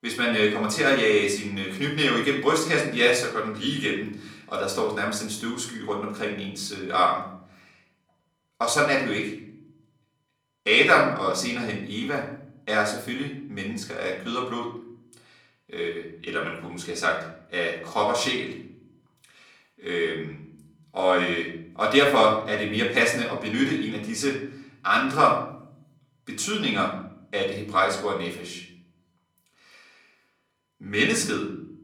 Hvis man kommer til at jage sin knytnæve igennem brystkassen, ja, så går den lige igennem, og der står nærmest en støvsky rundt omkring ens arm. Og sådan er det jo ikke. Adam og senere hen Eva er selvfølgelig mennesker af kød og blod, eller man kunne måske have sagt af krop og sjæl. Og derfor er det mere passende at benytte en af disse andre betydninger af det hebraiske ord nefesh. Mennesket,